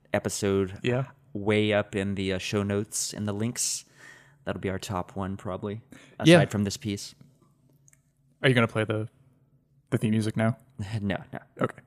episode yeah. way up in the uh, show notes in the links that'll be our top one probably aside yeah. from this piece are you going to play the the theme music now no, no. Okay,